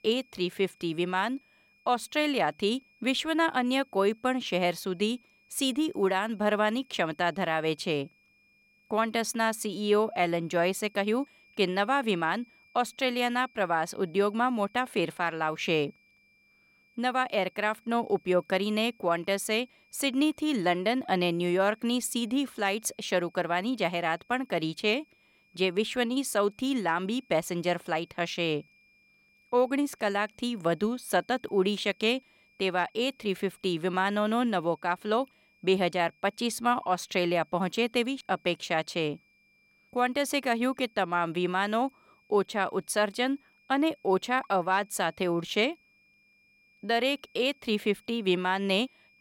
એ three વિમાન ઓસ્ટ્રેલિયાથી વિશ્વના અન્ય કોઈપણ શહેર સુધી સીધી ઉડાન ભરવાની ક્ષમતા ધરાવે છે ક્વોન્ટસના સીઈઓ એલન જોયસે કહ્યું કે નવા વિમાન ઓસ્ટ્રેલિયાના પ્રવાસ ઉદ્યોગમાં મોટા ફેરફાર લાવશે નવા એરક્રાફ્ટનો ઉપયોગ કરીને ક્વોન્ટસે સિડનીથી લંડન અને ન્યૂયોર્કની સીધી ફ્લાઇટ્સ શરૂ કરવાની જાહેરાત પણ કરી છે જે વિશ્વની સૌથી લાંબી પેસેન્જર ફ્લાઇટ હશે ઓગણીસ કલાકથી વધુ સતત ઉડી શકે તેવા એ થ્રી ફિફ્ટી વિમાનોનો નવો કાફલો બે હજાર પચીસમાં ઓસ્ટ્રેલિયા પહોંચે તેવી અપેક્ષા છે ક્વોન્ટસે કહ્યું કે તમામ વિમાનો ઓછા ઉત્સર્જન અને ઓછા અવાજ સાથે ઉડશે દરેક એ થ્રી ફિફ્ટી વિમાનને